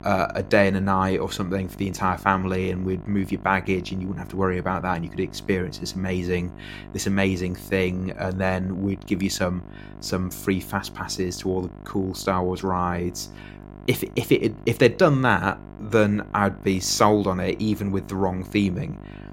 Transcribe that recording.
a day and a night or something for the entire family and we'd move your baggage and you wouldn't have to worry about that and you could experience this amazing this amazing thing and then we'd give you some some free fast passes to all the cool star wars rides if, if it if they'd done that, then I'd be sold on it, even with the wrong theming.